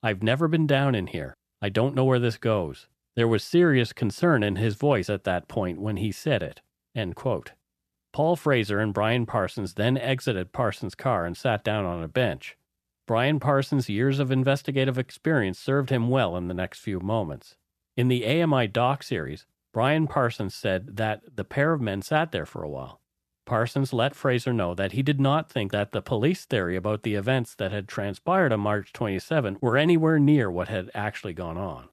i've never been down in here i don't know where this goes there was serious concern in his voice at that point when he said it. End quote. Paul Fraser and Brian Parsons then exited Parsons' car and sat down on a bench. Brian Parsons' years of investigative experience served him well in the next few moments. In the AMI doc series, Brian Parsons said that the pair of men sat there for a while. Parsons let Fraser know that he did not think that the police theory about the events that had transpired on March 27 were anywhere near what had actually gone on.